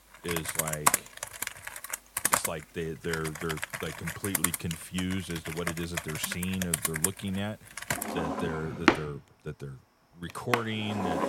is like just like they, they're, they're, like completely confused as to what it is that they're seeing or that they're looking at, that they're, that they're, that they're recording, that